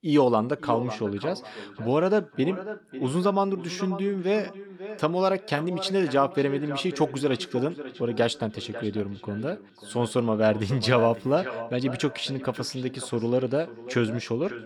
iyi olan da kalmış olacağız. Bu arada benim uzun zamandır düşündüğüm ve tam olarak kendim içinde de cevap veremediğim bir şeyi çok güzel açıkladın. Bu arada gerçekten teşekkür ediyorum bu konuda. Son soruma verdiğin cevapla bence birçok kişinin kafasındaki soruları da çözmüş olur.